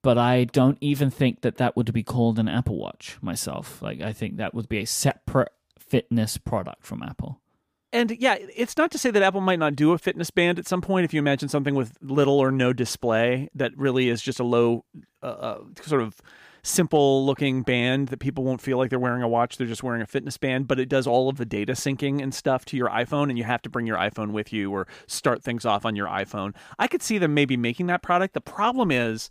but i don't even think that that would be called an apple watch myself like i think that would be a separate Fitness product from Apple. And yeah, it's not to say that Apple might not do a fitness band at some point if you imagine something with little or no display that really is just a low uh, sort of simple looking band that people won't feel like they're wearing a watch they're just wearing a fitness band but it does all of the data syncing and stuff to your iPhone and you have to bring your iPhone with you or start things off on your iPhone. I could see them maybe making that product. The problem is